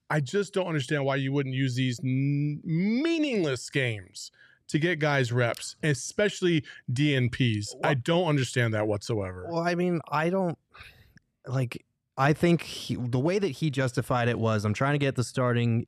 i just don't understand why you wouldn't use these n- meaningless games to get guys reps especially dnp's what? i don't understand that whatsoever well i mean i don't like I think he, the way that he justified it was I'm trying to get the starting